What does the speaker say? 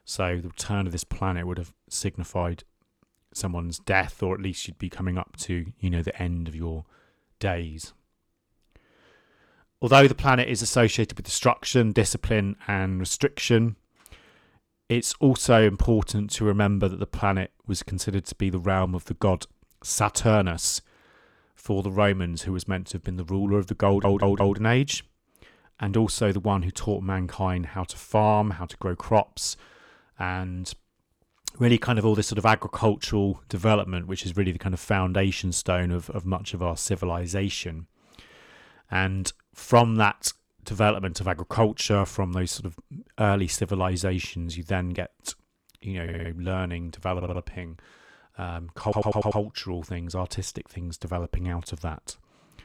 So the return of this planet would have signified someone's death, or at least you'd be coming up to, you know, the end of your days. Although the planet is associated with destruction, discipline, and restriction, it's also important to remember that the planet was considered to be the realm of the god Saturnus for the Romans, who was meant to have been the ruler of the Golden Age and also the one who taught mankind how to farm, how to grow crops, and really kind of all this sort of agricultural development, which is really the kind of foundation stone of, of much of our civilization. And from that development of agriculture, from those sort of early civilizations, you then get, you know, learning, developing, um, cultural things, artistic things, developing out of that.